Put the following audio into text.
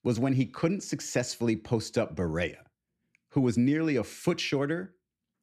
was when he couldn't successfully post up Berea. Who was nearly a foot shorter